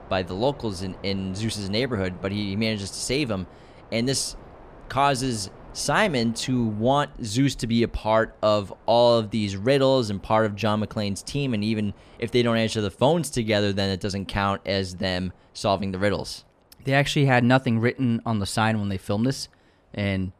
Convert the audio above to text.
by the locals in in Zeus's neighborhood. But he, he manages to save him, and this causes Simon to want Zeus to be a part of all of these riddles and part of John McClane's team. And even if they don't answer the phones together, then it doesn't count as them solving the riddles. They actually had nothing written on the sign when they filmed this, and.